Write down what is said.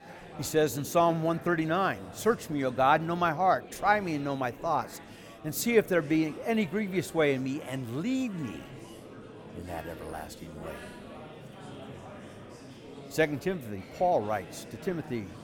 he says in psalm 139 search me o god and know my heart try me and know my thoughts and see if there be any grievous way in me and leave me in that everlasting way second timothy paul writes to timothy he